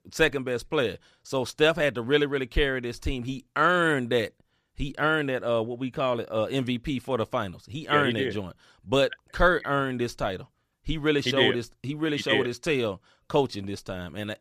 second best player? So Steph had to really, really carry this team. He earned that. He earned that. uh What we call it, uh, MVP for the finals. He yeah, earned he that joint. But Kurt earned this title. He really he showed did. his. He really he showed did. his tail coaching this time. And,